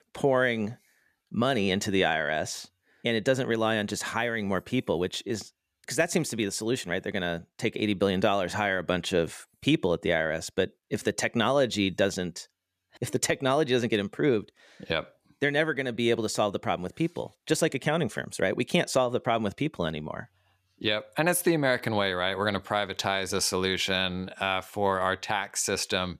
pouring money into the IRS and it doesn't rely on just hiring more people which is because that seems to be the solution, right? They're going to take eighty billion dollars, hire a bunch of people at the IRS. But if the technology doesn't, if the technology doesn't get improved, yep. they're never going to be able to solve the problem with people. Just like accounting firms, right? We can't solve the problem with people anymore. Yep, and it's the American way, right? We're going to privatize a solution uh, for our tax system.